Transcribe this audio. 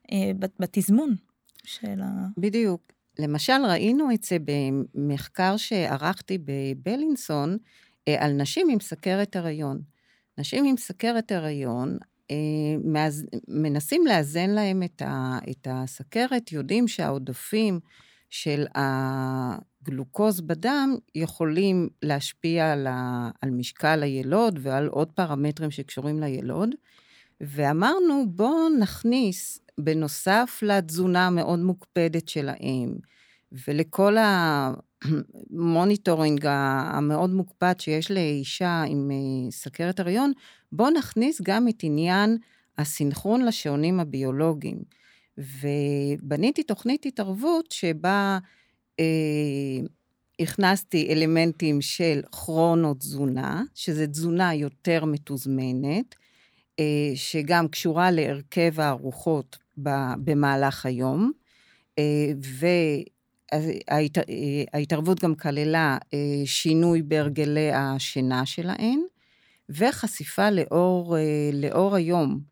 אה, בת, בתזמון של ה... בדיוק. למשל, ראינו את זה במחקר שערכתי בבלינסון, על נשים עם סכרת הריון. נשים עם סכרת הריון, מנסים לאזן להם את הסכרת, יודעים שהעודפים של הגלוקוז בדם יכולים להשפיע על משקל הילוד, ועל עוד פרמטרים שקשורים לילוד, ואמרנו, בואו נכניס... בנוסף לתזונה המאוד מוקפדת שלהם, ולכל המוניטורינג המאוד מוקפד שיש לאישה עם סכרת הריון, בואו נכניס גם את עניין הסנכרון לשעונים הביולוגיים. ובניתי תוכנית התערבות שבה אה, הכנסתי אלמנטים של כרונות תזונה, שזה תזונה יותר מתוזמנת, אה, שגם קשורה להרכב הארוחות. במהלך היום, וההתערבות גם כללה שינוי בהרגלי השינה שלהן, וחשיפה לאור, לאור היום.